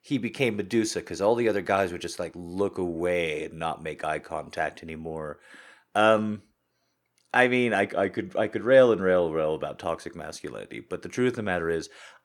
he became medusa because all the other guys would just like look away and not make eye contact anymore Um... I mean, I, I could I could rail and rail and rail about toxic masculinity, but the truth of the matter is,